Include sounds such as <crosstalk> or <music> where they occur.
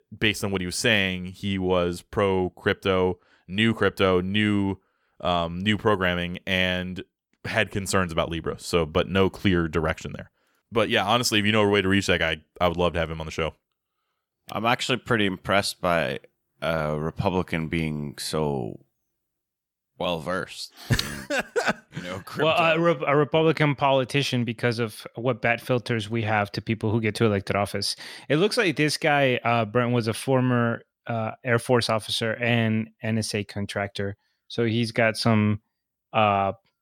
based on what he was saying he was pro crypto new crypto new um, new programming and had concerns about libra so but no clear direction there but, yeah, honestly, if you know a way to reach that guy, I would love to have him on the show. I'm actually pretty impressed by a Republican being so well-versed in, <laughs> you know, well versed. Re- well, a Republican politician because of what bad filters we have to people who get to elected office. It looks like this guy, uh, Brent, was a former uh, Air Force officer and NSA contractor. So he's got some, uh,